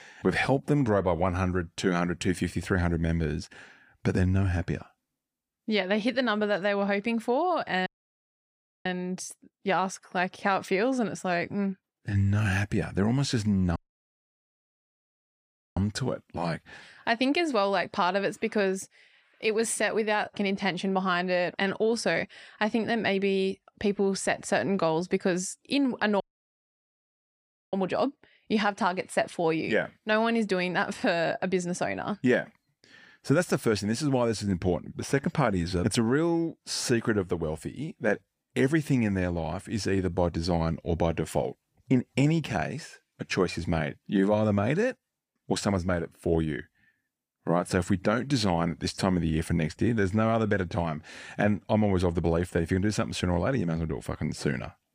We've helped them grow by 100, 200, 250, 300 members, but they're no happier. Yeah, they hit the number that they were hoping for and you ask, like, how it feels, and it's like, hmm. And no happier. They're almost just numb to it. Like, I think as well, like part of it's because it was set without an intention behind it. And also, I think that maybe people set certain goals because in a normal job you have targets set for you. Yeah. No one is doing that for a business owner. Yeah. So that's the first thing. This is why this is important. The second part is that it's a real secret of the wealthy that everything in their life is either by design or by default. In any case, a choice is made. You've either made it. Well, someone's made it for you right so if we don't design at this time of the year for next year there's no other better time and i'm always of the belief that if you can do something sooner or later you might as well do it fucking sooner